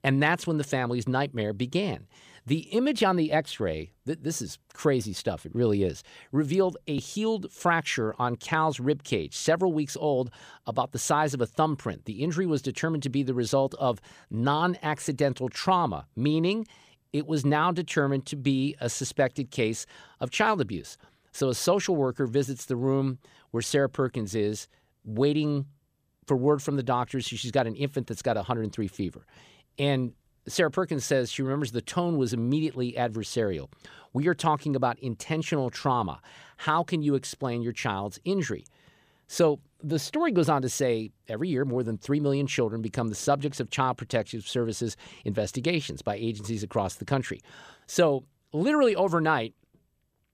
And that's when the family's nightmare began. The image on the x ray th- this is crazy stuff, it really is revealed a healed fracture on Cal's ribcage, several weeks old, about the size of a thumbprint. The injury was determined to be the result of non accidental trauma, meaning it was now determined to be a suspected case of child abuse so a social worker visits the room where sarah perkins is waiting for word from the doctors so she's got an infant that's got a 103 fever and sarah perkins says she remembers the tone was immediately adversarial we are talking about intentional trauma how can you explain your child's injury so the story goes on to say every year more than 3 million children become the subjects of child protective services investigations by agencies across the country. So, literally overnight,